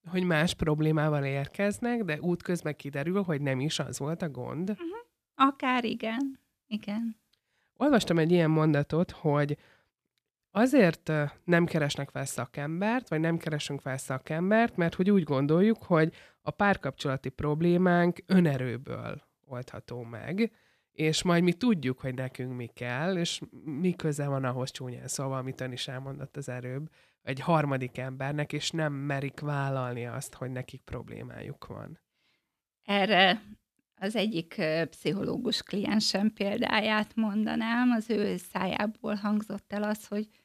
Hogy más problémával érkeznek, de útközben kiderül, hogy nem is az volt a gond. Uh-huh. Akár igen, igen. Olvastam egy ilyen mondatot, hogy azért nem keresnek fel szakembert, vagy nem keresünk fel szakembert, mert hogy úgy gondoljuk, hogy a párkapcsolati problémánk önerőből oldható meg és majd mi tudjuk, hogy nekünk mi kell, és mi köze van ahhoz csúnyán szóval, amit ön is elmondott az erőbb, egy harmadik embernek, és nem merik vállalni azt, hogy nekik problémájuk van. Erre az egyik pszichológus kliensem példáját mondanám, az ő szájából hangzott el az, hogy